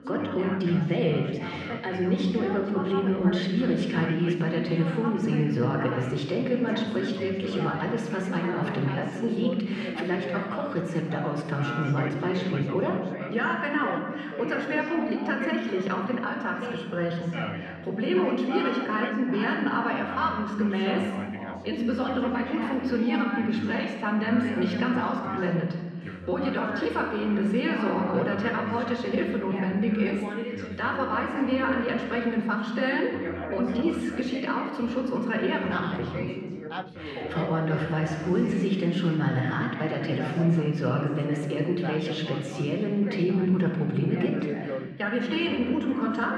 Gott und die Welt. Also nicht nur über Probleme und Schwierigkeiten, wie es bei der Telefonseelsorge ist. Ich denke, man spricht wirklich über alles, was einem auf dem Herzen liegt. Vielleicht auch Kochrezepte austauscht, nur mal als Beispiel, oder? Ja, genau. Unser Schwerpunkt liegt tatsächlich auf den Alltagsgesprächen. Probleme und Schwierigkeiten werden aber erfahrungsgemäß insbesondere bei gut funktionierenden Gesprächstandems nicht ganz ausgeblendet. Wo jedoch tiefergehende Seelsorge oder therapeutische Hilfe notwendig ist, da verweisen wir an die entsprechenden Fachstellen und dies geschieht auch zum Schutz unserer Ehrenamtlichen. Frau Orndorf, weiß, holen Sie sich denn schon mal Rat bei der Telefonseelsorge, wenn es irgendwelche speziellen Themen oder Probleme gibt? Ja, wir stehen in gutem